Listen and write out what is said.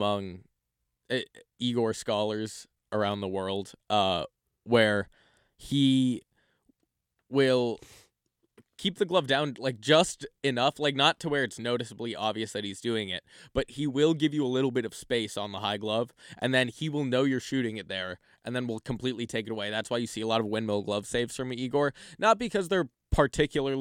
uh, igor scholars around the world uh where he Will keep the glove down like just enough, like not to where it's noticeably obvious that he's doing it, but he will give you a little bit of space on the high glove and then he will know you're shooting it there and then will completely take it away. That's why you see a lot of windmill glove saves from Igor, not because they're